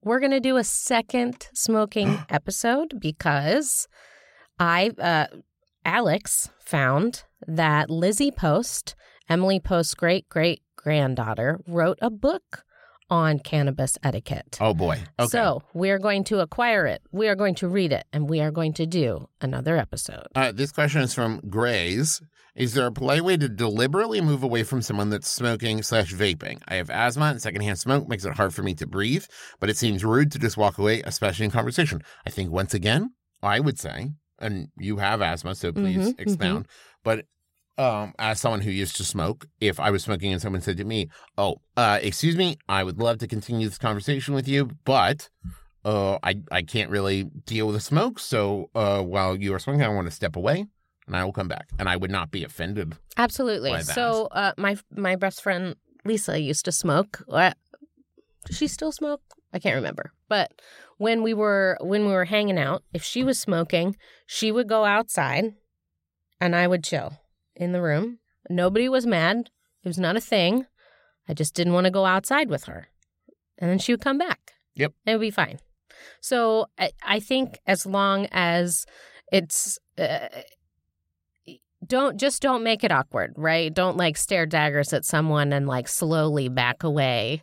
We're gonna do a second smoking episode because I uh, Alex found that Lizzie Post, Emily Post's great great granddaughter, wrote a book on cannabis etiquette. Oh boy! Okay. So we are going to acquire it. We are going to read it, and we are going to do another episode. All uh, right. This question is from Gray's. Is there a polite way to deliberately move away from someone that's smoking/slash vaping? I have asthma, and secondhand smoke makes it hard for me to breathe. But it seems rude to just walk away, especially in conversation. I think once again, I would say, and you have asthma, so please mm-hmm, expound. Mm-hmm. But um, as someone who used to smoke, if I was smoking and someone said to me, "Oh, uh, excuse me, I would love to continue this conversation with you, but uh, I, I can't really deal with the smoke," so uh, while you are smoking, I want to step away. And I will come back, and I would not be offended. Absolutely. By that. So, uh, my my best friend Lisa used to smoke. What? Does she still smoke. I can't remember. But when we were when we were hanging out, if she was smoking, she would go outside, and I would chill in the room. Nobody was mad. It was not a thing. I just didn't want to go outside with her, and then she would come back. Yep, it would be fine. So I, I think as long as it's. Uh, don't just don't make it awkward right don't like stare daggers at someone and like slowly back away